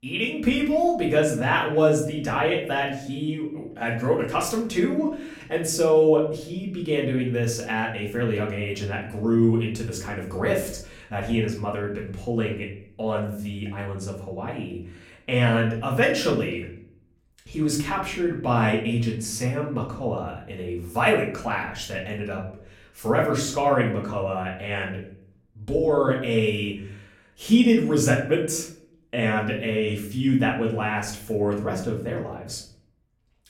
eating people because that was the diet that he had grown accustomed to. And so he began doing this at a fairly young age, and that grew into this kind of grift that he and his mother had been pulling on the islands of Hawaii. And eventually, he was captured by Agent Sam Makoa in a violent clash that ended up forever scarring Makoa and bore a heated resentment and a feud that would last for the rest of their lives.